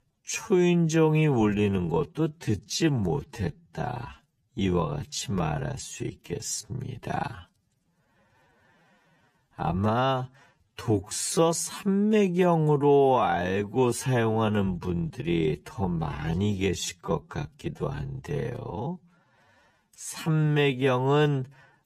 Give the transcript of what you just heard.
초인종이 울리는 것도 듣지 못했다. 이와 같이 말할 수 있겠습니다. 아마 독서 삼매경으로 알고 사용하는 분들이 더 많이 계실 것 같기도 한데요. 삼매경은